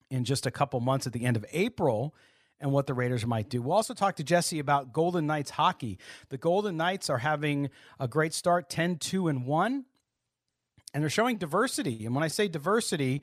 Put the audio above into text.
In just a couple months at the end of April, and what the Raiders might do. We'll also talk to Jesse about Golden Knights hockey. The Golden Knights are having a great start 10 2 and 1, and they're showing diversity. And when I say diversity,